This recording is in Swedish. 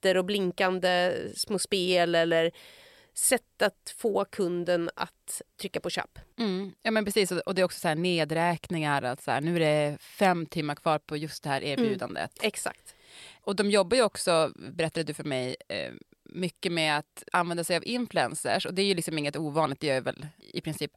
och blinkande små spel eller sätt att få kunden att trycka på köp. Mm, ja, men precis. Och det är också så här nedräkningar. Alltså här, nu är det fem timmar kvar på just det här erbjudandet. Mm, exakt. Och de jobbar ju också, berättade du för mig, eh, mycket med att använda sig av influencers, och det är ju liksom inget ovanligt, det gör väl i princip